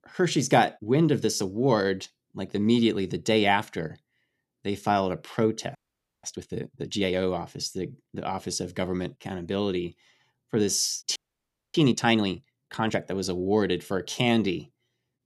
Hershey's got wind of this award like immediately the day after they filed a protest with the, the GAO office, the the Office of Government Accountability, for this teeny tiny contract that was awarded for a candy,